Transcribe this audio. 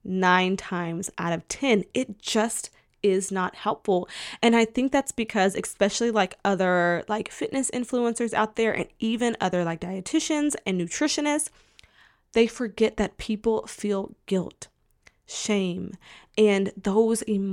9 times out of 10 it just is not helpful and i think that's because especially like other like fitness influencers out there and even other like dietitians and nutritionists they forget that people feel guilt, shame, and those